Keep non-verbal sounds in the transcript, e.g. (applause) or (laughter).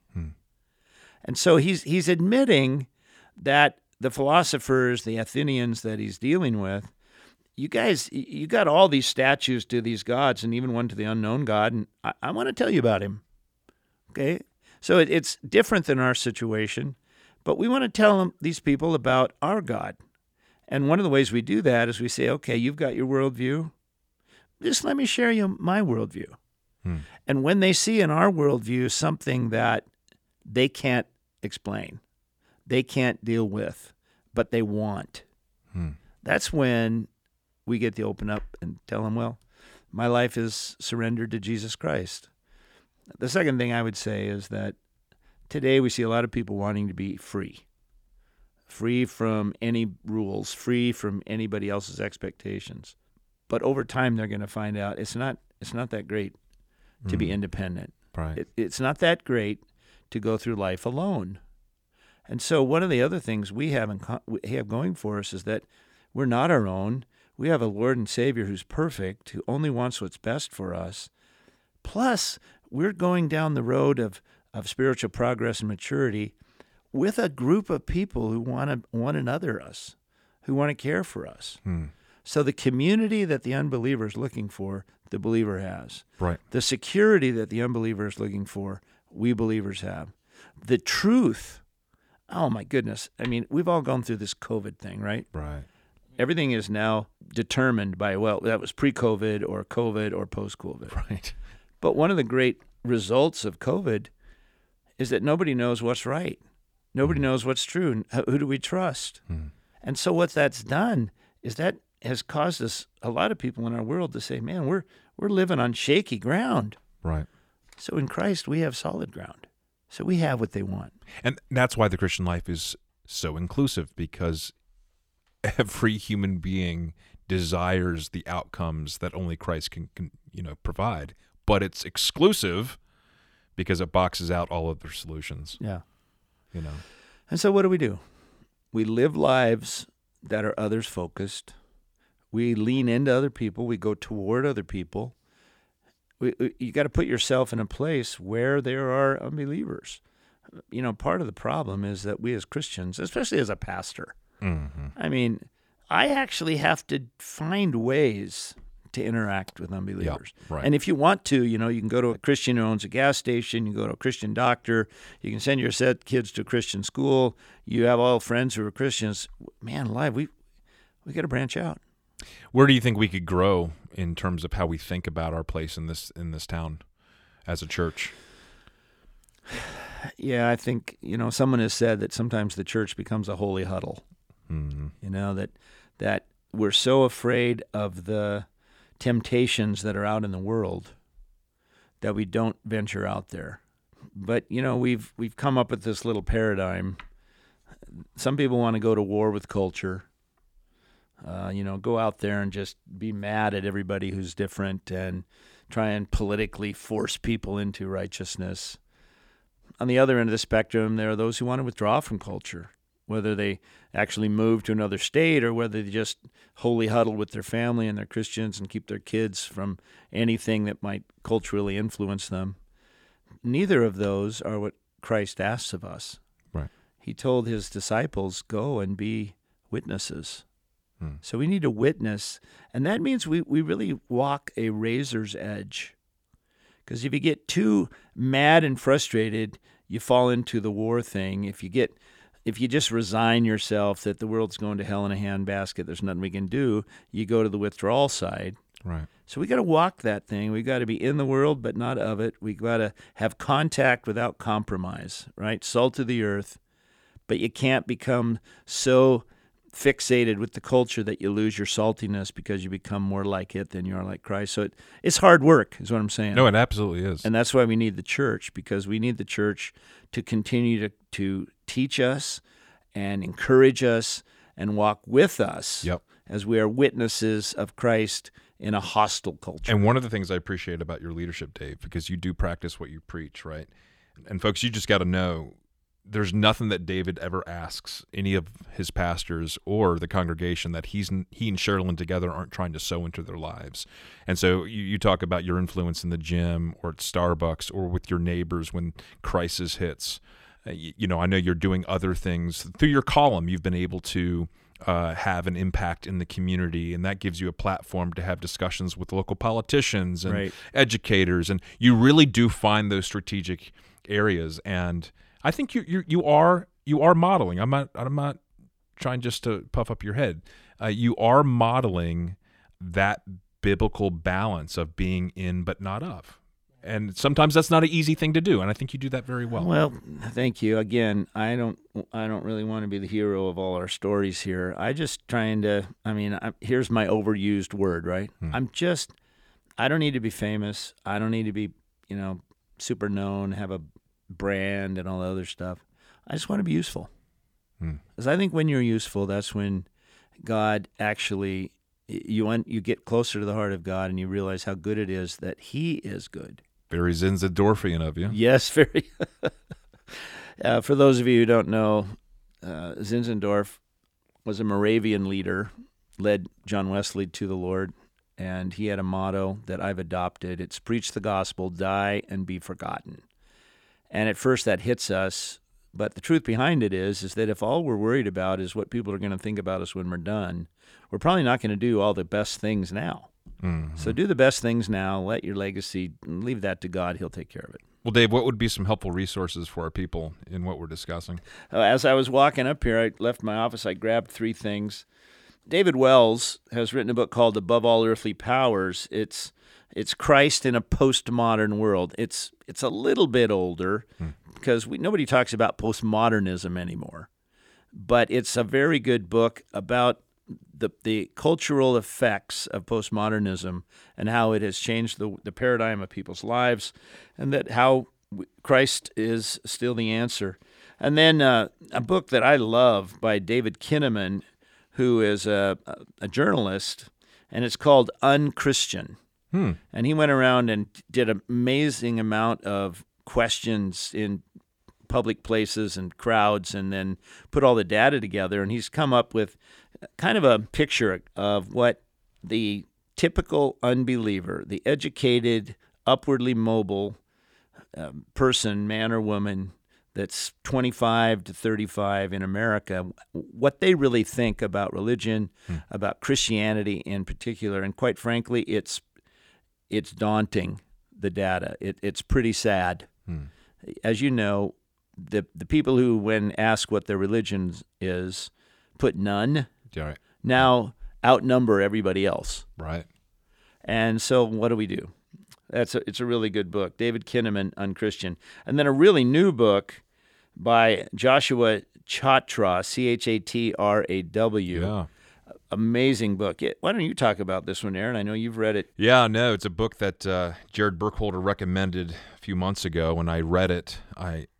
And so he's, he's admitting that the philosophers, the Athenians that he's dealing with, you guys, you got all these statues to these gods and even one to the unknown God. And I, I want to tell you about him. Okay. So it, it's different than our situation, but we want to tell them, these people about our God. And one of the ways we do that is we say, okay, you've got your worldview. Just let me share you my worldview. Hmm. And when they see in our worldview something that they can't explain, they can't deal with, but they want, hmm. that's when. We get to open up and tell them, "Well, my life is surrendered to Jesus Christ." The second thing I would say is that today we see a lot of people wanting to be free, free from any rules, free from anybody else's expectations. But over time, they're going to find out it's not it's not that great to mm-hmm. be independent. Right? It, it's not that great to go through life alone. And so, one of the other things we have in, we have going for us is that we're not our own. We have a Lord and Savior who's perfect, who only wants what's best for us. Plus, we're going down the road of of spiritual progress and maturity with a group of people who want to one another us, who want to care for us. Hmm. So the community that the unbeliever is looking for, the believer has. Right. The security that the unbeliever is looking for, we believers have. The truth. Oh my goodness. I mean, we've all gone through this COVID thing, right? Right everything is now determined by well that was pre-covid or covid or post-covid right but one of the great results of covid is that nobody knows what's right nobody mm-hmm. knows what's true who do we trust mm-hmm. and so what that's done is that has caused us a lot of people in our world to say man we're we're living on shaky ground right so in christ we have solid ground so we have what they want and that's why the christian life is so inclusive because every human being desires the outcomes that only Christ can, can you know provide but it's exclusive because it boxes out all other solutions yeah you know and so what do we do we live lives that are others focused we lean into other people we go toward other people we, we you got to put yourself in a place where there are unbelievers you know part of the problem is that we as Christians especially as a pastor Mm-hmm. I mean, I actually have to find ways to interact with unbelievers. Yep, right. and if you want to, you know you can go to a Christian who owns a gas station, you can go to a Christian doctor, you can send your set kids to a Christian school, you have all friends who are Christians. man alive we we got to branch out. Where do you think we could grow in terms of how we think about our place in this in this town as a church? (sighs) yeah I think you know someone has said that sometimes the church becomes a holy huddle. Mm-hmm. You know that that we're so afraid of the temptations that are out in the world that we don't venture out there. But you know we've we've come up with this little paradigm. Some people want to go to war with culture, uh, you know, go out there and just be mad at everybody who's different and try and politically force people into righteousness. On the other end of the spectrum, there are those who want to withdraw from culture. Whether they actually move to another state or whether they just wholly huddle with their family and their Christians and keep their kids from anything that might culturally influence them. Neither of those are what Christ asks of us. Right. He told his disciples, go and be witnesses. Hmm. So we need to witness. And that means we, we really walk a razor's edge. Because if you get too mad and frustrated, you fall into the war thing. If you get if you just resign yourself that the world's going to hell in a handbasket there's nothing we can do you go to the withdrawal side right so we got to walk that thing we got to be in the world but not of it we got to have contact without compromise right salt of the earth but you can't become so Fixated with the culture, that you lose your saltiness because you become more like it than you are like Christ. So it, it's hard work, is what I'm saying. No, it absolutely is. And that's why we need the church because we need the church to continue to, to teach us and encourage us and walk with us yep. as we are witnesses of Christ in a hostile culture. And one of the things I appreciate about your leadership, Dave, because you do practice what you preach, right? And folks, you just got to know. There's nothing that David ever asks any of his pastors or the congregation that he's he and Sherilyn together aren't trying to sow into their lives. And so you you talk about your influence in the gym or at Starbucks or with your neighbors when crisis hits. Uh, You you know, I know you're doing other things through your column. You've been able to uh, have an impact in the community, and that gives you a platform to have discussions with local politicians and educators. And you really do find those strategic areas and. I think you, you you are you are modeling. I'm not I'm not trying just to puff up your head. Uh, you are modeling that biblical balance of being in but not of. And sometimes that's not an easy thing to do and I think you do that very well. Well, thank you again. I don't I don't really want to be the hero of all our stories here. I just trying to I mean, I, here's my overused word, right? Hmm. I'm just I don't need to be famous. I don't need to be, you know, super known, have a Brand and all the other stuff. I just want to be useful, because hmm. I think when you're useful, that's when God actually you want you get closer to the heart of God, and you realize how good it is that He is good. Very Zinzendorfian of you. Yes, very. (laughs) uh, for those of you who don't know, uh, Zinzendorf was a Moravian leader, led John Wesley to the Lord, and he had a motto that I've adopted. It's preach the gospel, die, and be forgotten. And at first that hits us, but the truth behind it is is that if all we're worried about is what people are going to think about us when we're done, we're probably not going to do all the best things now. Mm-hmm. So do the best things now, let your legacy, leave that to God, he'll take care of it. Well Dave, what would be some helpful resources for our people in what we're discussing? As I was walking up here, I left my office, I grabbed three things. David Wells has written a book called Above All Earthly Powers. It's it's christ in a postmodern world. it's, it's a little bit older hmm. because we, nobody talks about postmodernism anymore. but it's a very good book about the, the cultural effects of postmodernism and how it has changed the, the paradigm of people's lives and that how we, christ is still the answer. and then uh, a book that i love by david kinneman, who is a, a journalist, and it's called unchristian and he went around and did an amazing amount of questions in public places and crowds and then put all the data together and he's come up with kind of a picture of what the typical unbeliever the educated upwardly mobile uh, person man or woman that's 25 to 35 in America what they really think about religion hmm. about Christianity in particular and quite frankly it's it's daunting, the data. It, it's pretty sad. Hmm. As you know, the The people who, when asked what their religion is, put none yeah. now outnumber everybody else. Right. And so, what do we do? That's a, It's a really good book, David Kinneman, Unchristian. And then a really new book by Joshua Chatra, C H A T R A W. Yeah. Amazing book. Why don't you talk about this one, Aaron? I know you've read it. Yeah, no, it's a book that uh, Jared Burkholder recommended a few months ago. When I read it,